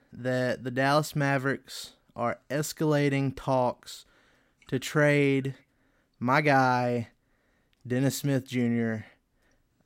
That the Dallas Mavericks are escalating talks to trade my guy, Dennis Smith Jr.